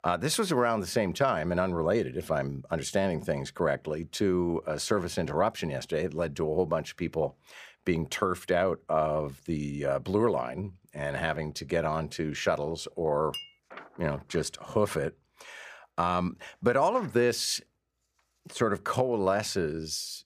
Uh, this was around the same time, and unrelated, if I'm understanding things correctly, to a service interruption yesterday. It led to a whole bunch of people being turfed out of the uh, Bloor line and having to get onto shuttles or, you know, just hoof it. Um, but all of this... Sort of coalesces